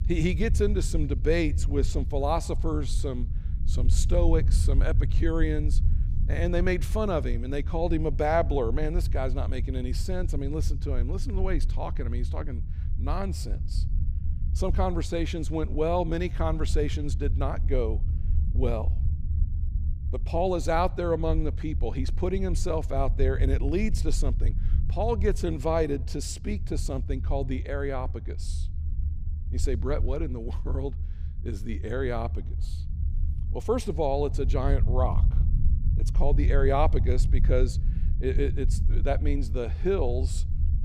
he, he gets into some debates with some philosophers some some stoics some epicureans and they made fun of him and they called him a babbler man this guy's not making any sense i mean listen to him listen to the way he's talking to I me mean, he's talking nonsense some conversations went well many conversations did not go well but paul is out there among the people he's putting himself out there and it leads to something paul gets invited to speak to something called the areopagus you say brett what in the world is the areopagus well first of all it's a giant rock it's called the areopagus because it, it, it's, that means the hills